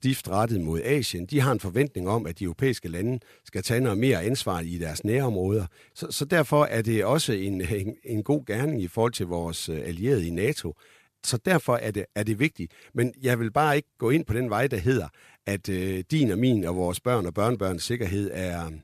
rettet mod Asien. De har en forventning om, at de europæiske lande skal tage noget mere ansvar i deres nærområder. Så, så derfor er det også en, en, en god gerning i forhold til vores allierede i NATO. Så derfor er det, er det vigtigt, men jeg vil bare ikke gå ind på den vej, der hedder, at øh, din og min og vores børn og børnebørns sikkerhed er,